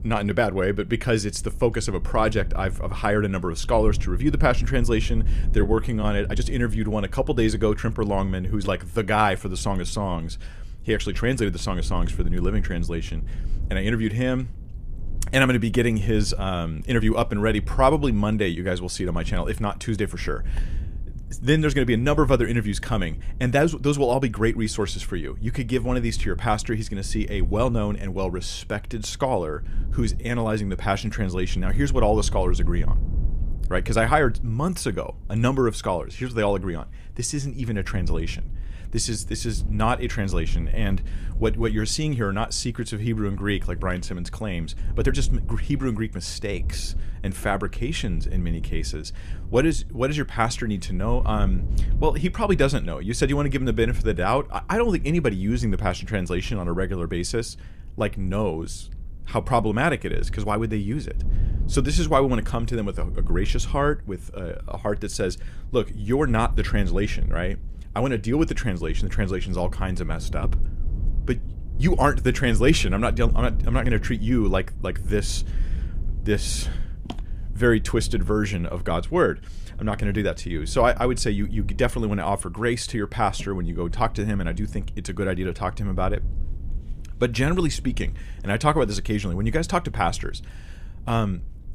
not in a bad way, but because it's the focus of a project, I've, I've hired a number of scholars to review the Passion Translation. They're working on it. I just interviewed one a couple days ago, Trimper Longman, who's like the guy for the Song of Songs. He actually translated the Song of Songs for the New Living Translation. And I interviewed him and i'm going to be getting his um, interview up and ready probably monday you guys will see it on my channel if not tuesday for sure then there's going to be a number of other interviews coming and those those will all be great resources for you you could give one of these to your pastor he's going to see a well-known and well-respected scholar who's analyzing the passion translation now here's what all the scholars agree on right because i hired months ago a number of scholars here's what they all agree on this isn't even a translation this is, this is not a translation and what, what you're seeing here are not secrets of Hebrew and Greek like Brian Simmons claims, but they're just Hebrew and Greek mistakes and fabrications in many cases. What, is, what does your pastor need to know? Um, well, he probably doesn't know. You said you want to give him the benefit of the doubt. I don't think anybody using the passion translation on a regular basis like knows how problematic it is because why would they use it? So this is why we want to come to them with a, a gracious heart, with a, a heart that says, look, you're not the translation, right? I want to deal with the translation. The translation is all kinds of messed up, but you aren't the translation. I'm not, deal- I'm not, I'm not going to treat you like, like this, this very twisted version of God's word. I'm not going to do that to you. So I, I would say you, you definitely want to offer grace to your pastor when you go talk to him. And I do think it's a good idea to talk to him about it. But generally speaking, and I talk about this occasionally, when you guys talk to pastors, um,